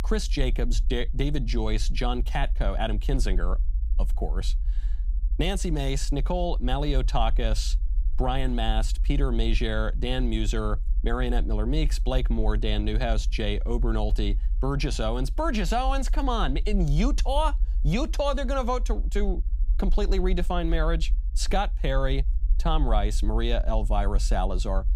Chris Jacobs, D- David Joyce, John Katko, Adam Kinzinger, of course, Nancy Mace, Nicole Maliotakis, Brian Mast, Peter Meijer, Dan Muser, marionette miller-meeks blake moore dan newhouse jay obernolte burgess owens burgess owens come on in utah utah they're going to vote to completely redefine marriage scott perry tom rice maria elvira salazar